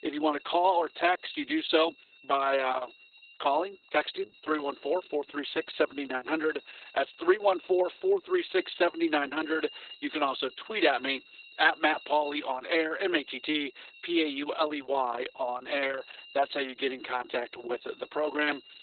If you want to call or text, you do so by. Uh, Calling, texting 314 436 7900. That's 314 436 7900. You can also tweet at me. At Matt Pauley on air, M A T T P A U L E Y on air. That's how you get in contact with the program.